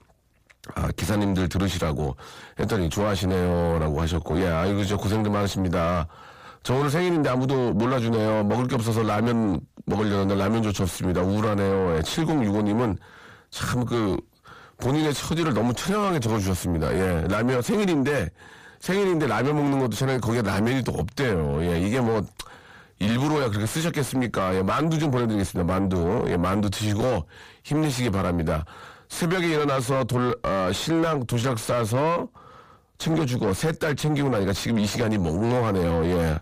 아, 기사님들 들으시라고 했더니 좋아하시네요라고 하셨고, 예, 아 이거 저 고생들 많으십니다. 저 오늘 생일인데 아무도 몰라주네요. 먹을 게 없어서 라면 먹으려는데 라면조차 없습니다. 우울하네요. 예, 7065님은 참그 본인의 처지를 너무 처량하게 적어주셨습니다. 예, 라면 생일인데 생일인데 라면 먹는 것도 처량. 거기에 라면이 또 없대요. 예, 이게 뭐. 일부러야 그렇게 쓰셨겠습니까? 예, 만두 좀 보내드리겠습니다. 만두, 예, 만두 드시고 힘내시기 바랍니다. 새벽에 일어나서 돌, 아, 신랑 도시락 싸서 챙겨주고 셋딸 챙기고 나니까 지금 이 시간이 멍롱하네요 예.